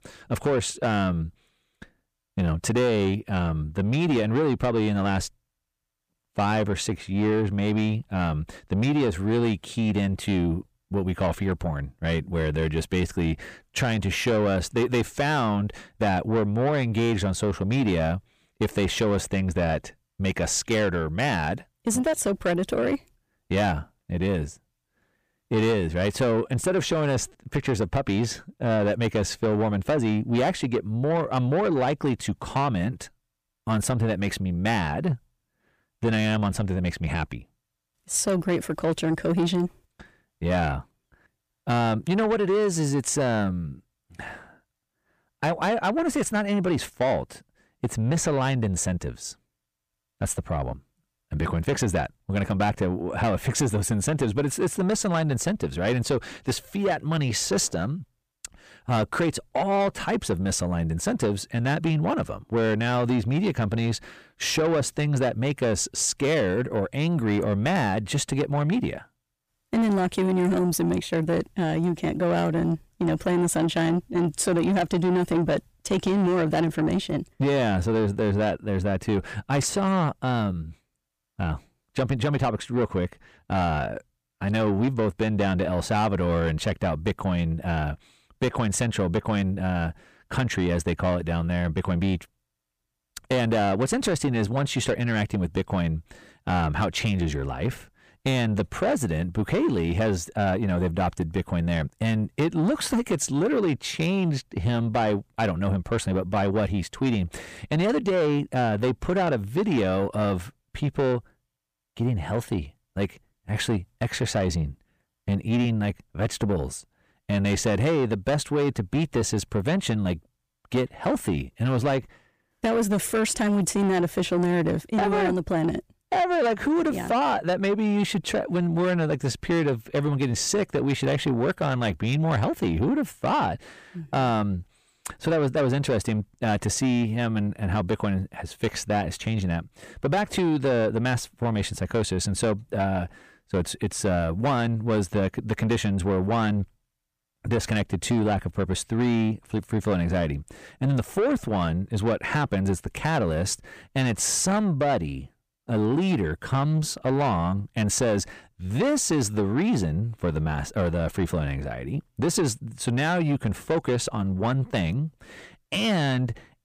Of course, um, you know today um, the media, and really probably in the last five or six years, maybe um, the media has really keyed into. What we call fear porn, right? Where they're just basically trying to show us, they, they found that we're more engaged on social media if they show us things that make us scared or mad. Isn't that so predatory? Yeah, it is. It is, right? So instead of showing us pictures of puppies uh, that make us feel warm and fuzzy, we actually get more, I'm more likely to comment on something that makes me mad than I am on something that makes me happy. So great for culture and cohesion yeah um, you know what it is is it's um, i, I, I want to say it's not anybody's fault it's misaligned incentives that's the problem and bitcoin fixes that we're going to come back to how it fixes those incentives but it's, it's the misaligned incentives right and so this fiat money system uh, creates all types of misaligned incentives and that being one of them where now these media companies show us things that make us scared or angry or mad just to get more media and then lock you in your homes and make sure that uh, you can't go out and you know, play in the sunshine, and so that you have to do nothing but take in more of that information. Yeah. So there's, there's, that, there's that too. I saw jumping uh, jumping topics real quick. Uh, I know we've both been down to El Salvador and checked out Bitcoin uh, Bitcoin Central Bitcoin uh, Country as they call it down there, Bitcoin Beach. And uh, what's interesting is once you start interacting with Bitcoin, um, how it changes your life. And the president, Bukele, has, uh, you know, they've adopted Bitcoin there. And it looks like it's literally changed him by, I don't know him personally, but by what he's tweeting. And the other day, uh, they put out a video of people getting healthy, like actually exercising and eating like vegetables. And they said, hey, the best way to beat this is prevention, like get healthy. And it was like, that was the first time we'd seen that official narrative anywhere on the planet. Ever, like, who would have yeah. thought that maybe you should try when we're in a, like this period of everyone getting sick that we should actually work on like being more healthy? Who would have thought? Mm-hmm. Um, so that was that was interesting, uh, to see him and, and how Bitcoin has fixed that is changing that, but back to the the mass formation psychosis. And so, uh, so it's it's uh, one was the the conditions were one disconnected Two, lack of purpose, three free, free flow and anxiety, and then the fourth one is what happens, it's the catalyst, and it's somebody a leader comes along and says this is the reason for the mass or the free flowing anxiety this is so now you can focus on one thing and